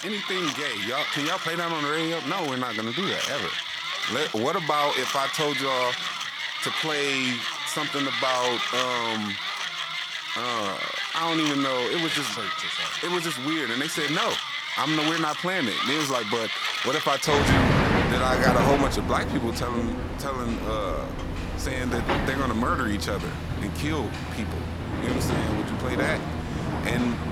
anything gay, y'all, can y'all play that on the radio?" No, we're not gonna do that ever. Let, what about if I told y'all? To play something about um uh I don't even know. It was like just church or something. It was just weird. And they yeah. said, no, I'm no we're not playing it. And it was like, but what if I told you that I got a whole bunch of black people telling, telling, uh saying that they're gonna murder each other and kill people? You know what I'm saying? Would you play that? And